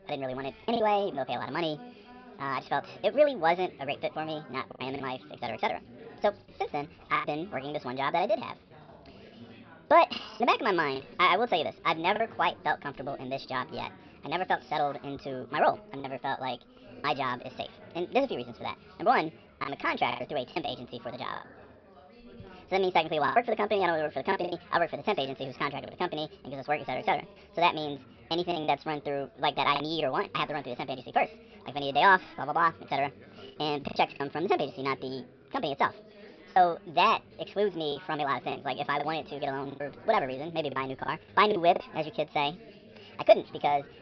I didn't really want it anyway, even though it paid a lot of money. Uh, I just felt it really wasn't a great fit for me, not where I am in life, et cetera, et etc. So since then, I've been working this one job that I did have. But in the back of my mind, I, I will tell you this. I've never quite felt comfortable in this job yet. I never felt settled into my role. I've never felt like my job is safe. And there's a few reasons for that. Number one, I'm a contractor through a temp agency for the job. So that means technically while well, I work for the company, I don't really work for the company. I work for the temp agency who's contracted with the company and gives us work, etc., cetera, etc. Cetera. So that means... Anything that's run through like that, I need or want, I have to run through the temp agency first. Like if I need a day off, blah blah blah, etc. And the paychecks come from the temp agency, not the company itself. So that excludes me from a lot of things. Like if I wanted to get a loan for whatever reason, maybe buy a new car, buy a new whip, as you kids say, I couldn't because